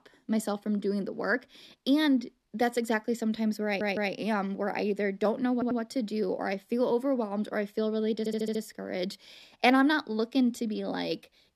myself from doing the work and that's exactly sometimes where i am where i either don't know what to do or i feel overwhelmed or i feel really discouraged and i'm not looking to be like